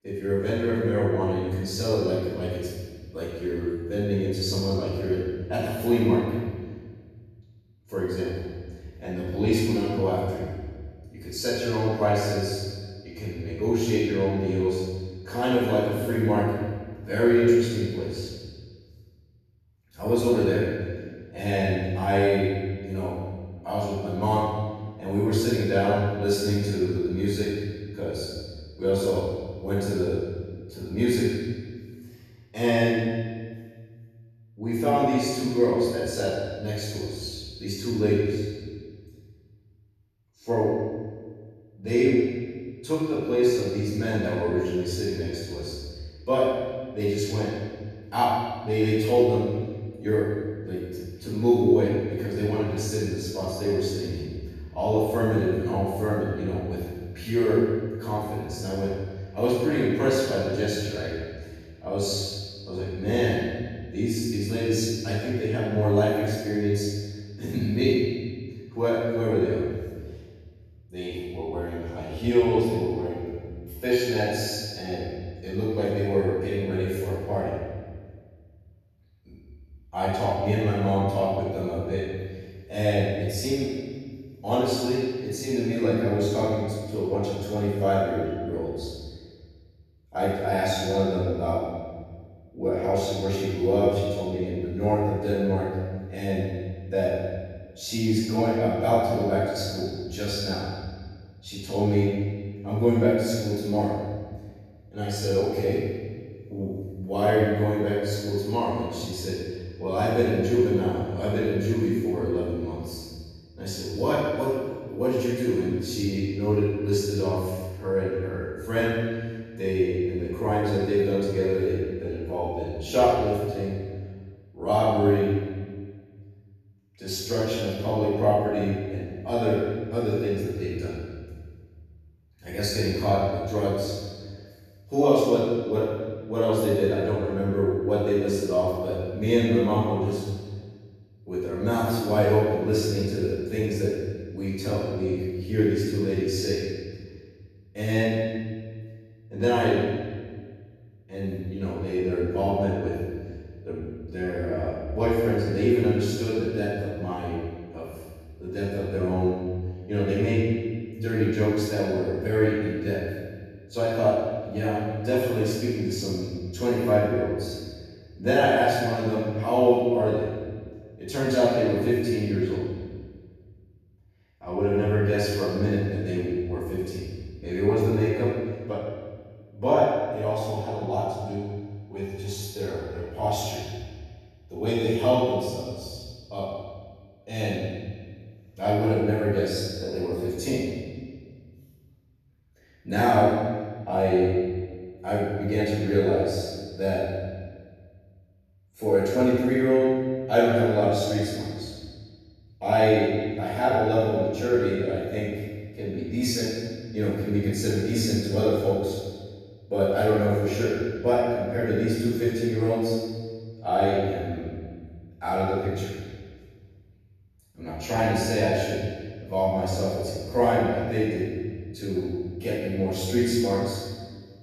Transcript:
If you're a vendor of marijuana, you can sell it like like it's like you're vending it to someone, like you're in at the flea market, for example. And the police will not go after you. You could set your own prices. You can negotiate your own deals, kind of like a free market. Very interesting place. I was over there, and I you know i was with my mom and we were sitting down listening to the music cuz we also went to the to the music and we found these two girls that sat next to us these two ladies for they took the place of these men that were originally sitting next to us but they just went out they they told them you're like to, to move away because they wanted to sit in the spots they were sitting in all affirmative and all firm and you know with pure confidence and I went I was pretty impressed by the gesture I I was I was like man these these ladies I think they have more life experience than me whoever, whoever they are they were wearing high heels they were wearing the fishnets and it looked like they were getting ready for a party i talked me and my mom talked with them a bit and it seemed honestly it seemed to me like i was talking to a bunch of 25 year olds i, I asked one of them about what, how she, where she grew up she told me in the north of denmark and that she's going about to go back to school just now she told me i'm going back to school tomorrow and i said okay why are you going back to school tomorrow and she said well, I've been in juvenile, I've been in juvie for 11 months. And I said, What, what, what did you do? And she noted, listed off her and her friend, they, and the crimes that they've done together. They've been involved in shoplifting, robbery, destruction of public property, and other, other things that they've done. I guess getting caught with drugs. Who else, what, what, what else they did, I don't remember what they listed off, but me and my mom were just with our mouths wide open listening to the things that we tell we hear these two ladies say. And and then I and you know, they their involvement with their their uh boyfriends and they even understood the depth of my of the depth of their own, you know, they made dirty jokes that were very in-depth. So I thought yeah, I'm definitely speaking to some 25-year-olds. And then I asked one of them, "How old are they?" It turns out they were 15 years old. I would have never guessed for a minute that they were 15. Maybe it was the makeup, but but it also had a lot to do with just their their posture, the way they held themselves up. And I would have never guessed that they were 15. Now, I I began to realize that for a twenty-three year old, I don't have a lot of street smarts. I I have a level of maturity that I think can be decent, you know, can be considered decent to other folks, but I don't know for sure. But compared to these two 15 year olds, I am out of the picture. I'm not trying to say I should involve myself with some crime like they did to Get me more street smarts,